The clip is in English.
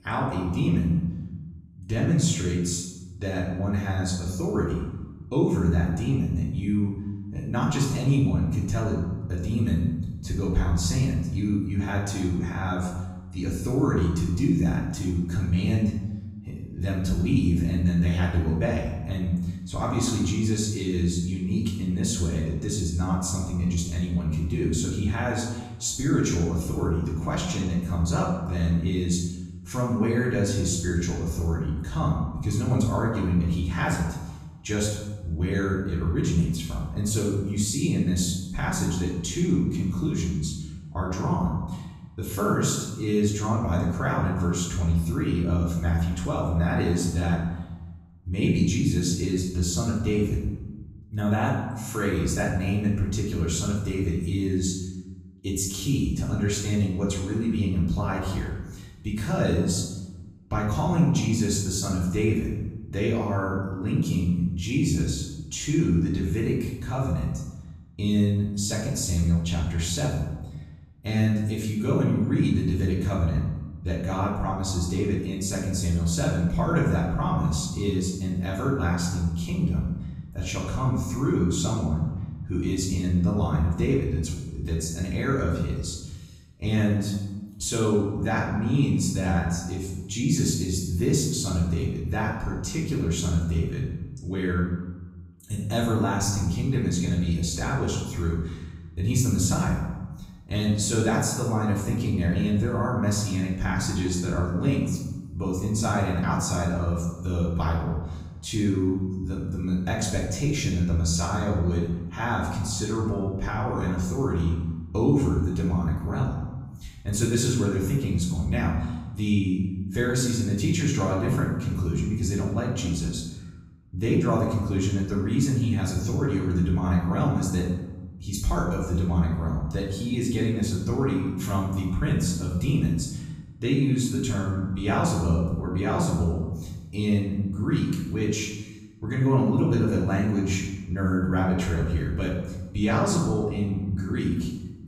out a demon demonstrates that one has authority over that demon that you not just anyone could tell a demon to go pound sand you you had to have the authority to do that to command them to leave, and then they had to obey. And so, obviously, Jesus is unique in this way that this is not something that just anyone could do. So, he has spiritual authority. The question that comes up then is from where does his spiritual authority come? Because no one's arguing that he has it, just where it originates from. And so, you see in this passage that two conclusions are drawn. The first is drawn by the crowd in verse 23 of Matthew 12 and that is that maybe Jesus is the son of David. Now that phrase, that name in particular, son of David is it's key to understanding what's really being implied here because by calling Jesus the son of David, they are linking Jesus to the Davidic covenant in 2nd Samuel chapter 7. And if you go and you read the Davidic covenant that God promises David in 2 Samuel 7, part of that promise is an everlasting kingdom that shall come through someone who is in the line of David, that's, that's an heir of his. And so that means that if Jesus is this son of David, that particular son of David, where an everlasting kingdom is going to be established through, then he's the Messiah. And so that's the line of thinking there. And there are messianic passages that are linked both inside and outside of the Bible to the, the expectation that the Messiah would have considerable power and authority over the demonic realm. And so this is where their thinking is going. Now, the Pharisees and the teachers draw a different conclusion because they don't like Jesus. They draw the conclusion that the reason he has authority over the demonic realm is that He's part of the demonic realm, that he is getting this authority from the prince of demons. They use the term Beelzebub or Beelzebul in Greek, which we're going to go on a little bit of a language nerd rabbit trail here. But Beelzebul in Greek